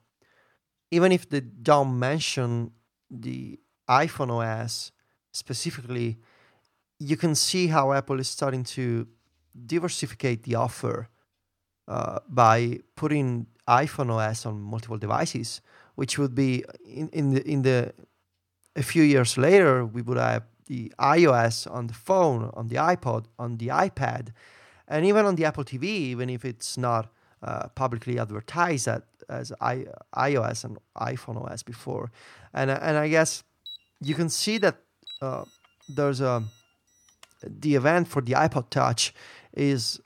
even if they don't mention the iPhone OS specifically, you can see how Apple is starting to diversify the offer uh, by putting iPhone OS on multiple devices. Which would be in in the in the a few years later, we would have the iOS on the phone, on the iPod, on the iPad, and even on the Apple TV, even if it's not. Uh, publicly advertised at, as I, uh, iOS and iPhone OS before. And, uh, and I guess you can see that uh, there's a. The event for the iPod Touch is,